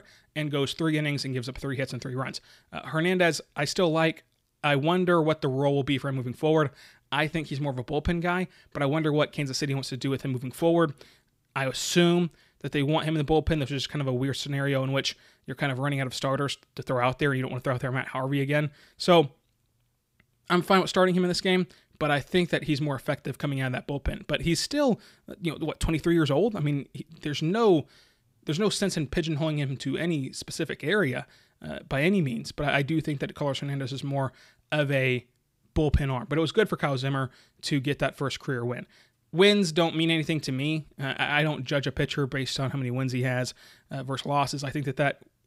and goes three innings and gives up three hits and three runs uh, hernandez i still like i wonder what the role will be for him moving forward i think he's more of a bullpen guy but i wonder what kansas city wants to do with him moving forward i assume that they want him in the bullpen there's just kind of a weird scenario in which you're kind of running out of starters to throw out there and you don't want to throw out there matt harvey again so i'm fine with starting him in this game but I think that he's more effective coming out of that bullpen. But he's still, you know, what, 23 years old. I mean, he, there's no, there's no sense in pigeonholing him to any specific area, uh, by any means. But I do think that Carlos Hernandez is more of a bullpen arm. But it was good for Kyle Zimmer to get that first career win. Wins don't mean anything to me. Uh, I don't judge a pitcher based on how many wins he has uh, versus losses. I think that that